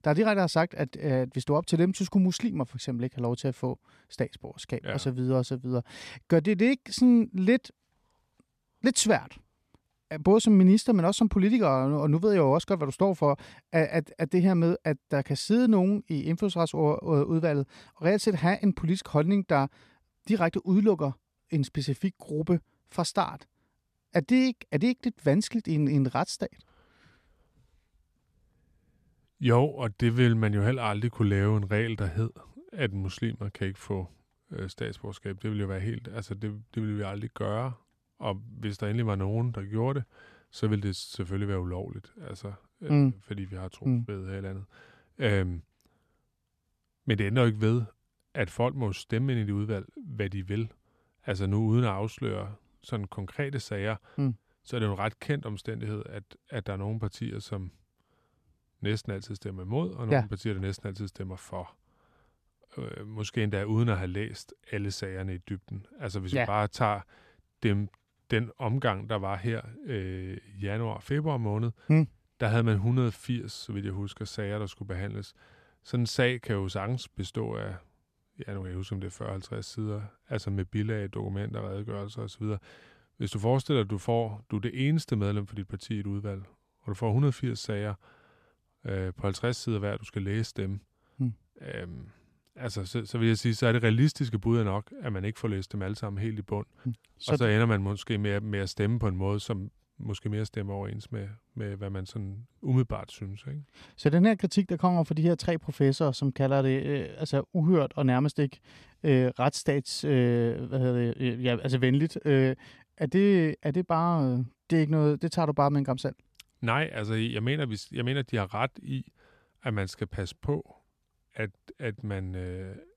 der direkte har sagt, at, at hvis du er op til dem, så skulle muslimer for eksempel ikke have lov til at få statsborgerskab ja. osv. Gør det det ikke sådan lidt lidt svært? Både som minister, men også som politiker, og nu ved jeg jo også godt, hvad du står for, at, at det her med, at der kan sidde nogen i indflydelsesretsudvalget og, og reelt set have en politisk holdning, der direkte udelukker en specifik gruppe fra start. Er det ikke, er det ikke lidt vanskeligt i en, i en retsstat? Jo, og det vil man jo heller aldrig kunne lave en regel, der hed, at muslimer kan ikke få øh, statsborgerskab. Det vil jo være helt. Altså, det, det vil vi aldrig gøre. Og hvis der endelig var nogen, der gjorde det, så ville det selvfølgelig være ulovligt. Altså, øh, mm. Fordi vi har trukket ved her eller andet. Øh, men det ender jo ikke ved, at folk må stemme ind i de udvalg, hvad de vil. Altså nu, uden at afsløre sådan konkrete sager, mm. så er det jo en ret kendt omstændighed, at at der er nogle partier, som næsten altid stemmer imod, og nogle ja. partier, der næsten altid stemmer for. Øh, måske endda uden at have læst alle sagerne i dybden. Altså hvis ja. vi bare tager dem, den omgang, der var her i øh, januar-februar måned, mm. der havde man 180, så vidt jeg husker, sager, der skulle behandles. Sådan en sag kan jo sagtens bestå af ja, nu kan jeg huske, om det er 40-50 sider, altså med billag, dokumenter, redegørelser og så videre. Hvis du forestiller, at du får, du er det eneste medlem for dit parti i et udvalg, og du får 180 sager øh, på 50 sider hver, du skal læse dem, mm. øhm, altså, så, så vil jeg sige, så er det realistiske bud nok, at man ikke får læst dem alle sammen helt i bund, mm. så og så ender man måske med mere, at mere stemme på en måde, som måske mere stemmer overens med, med hvad man sådan umiddelbart synes, ikke? Så den her kritik der kommer fra de her tre professorer som kalder det øh, altså uhørt og nærmest ikke øh, retsstats øh, hvad hedder det, øh, ja, altså venligt, øh, er det er det bare det er ikke noget, det tager du bare med en kamselv. Nej, altså jeg mener, hvis, jeg mener at de har ret i at man skal passe på at at man